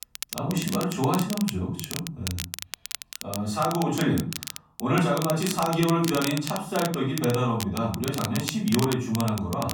아뭐 신발을 좋아하시나 보죠 그쵸 예. 어 사고 호철님 오늘 자그마치 (4개월을) 기다린 찹쌀떡이 배달 옵니다 무려 작년 (12월에) 주문한 거라